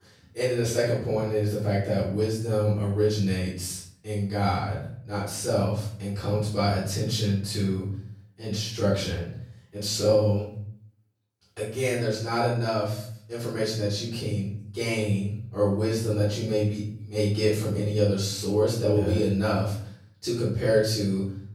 And then the second point is the fact that wisdom originates in god not self and comes by attention to instruction and so again there's not enough information that you can gain or wisdom that you may be may get from any other source that will yeah. be enough to compare to